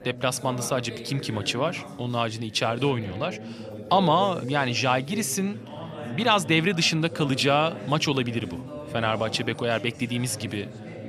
Deplasmanda sadece bir kim ki maçı var. Onun haricinde içeride oynuyorlar. Ama yani Jagiris'in biraz devre dışında kalacağı maç olabilir bu. Fenerbahçe Beko'ya beklediğimiz gibi